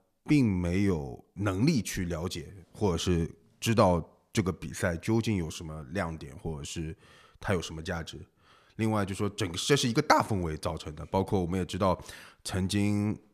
并没有能力去了解或者是知道这个比赛究竟有什么亮点，或者是它有什么价值。另外，就是说整个这是一个大氛围造成的，包括我们也知道，曾经